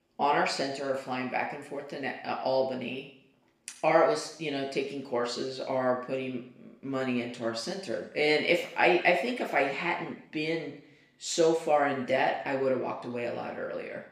on our center or flying back and forth to Albany or it was, you know, taking courses or putting money into our center. And if I I think if I hadn't been so far in debt, I would have walked away a lot earlier.